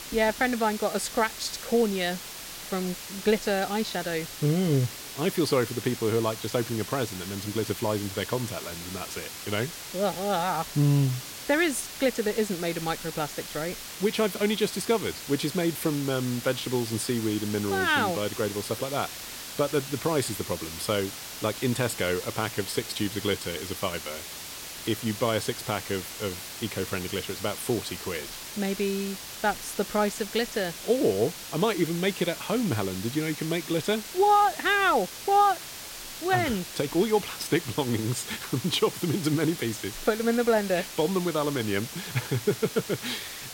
yeah a friend of mine got a scratched cornea from glitter eyeshadow mm. i feel sorry for the people who are like just opening a present and then some glitter flies into their contact lens and that's it you know uh. mm. there is glitter that isn't made of microplastics right. which i've only just discovered which is made from um, vegetables and seaweed and minerals wow. and biodegradable stuff like that but the, the price is the problem so. Like in Tesco, a pack of six tubes of glitter is a fiver. If you buy a six pack of, of eco friendly glitter, it's about 40 quid. Maybe that's the price of glitter. Or I might even make it at home, Helen. Did you know you can make glitter? What? How? What? When? Take all your plastic belongings and chop them into many pieces. Put them in the blender. Bond them with aluminium.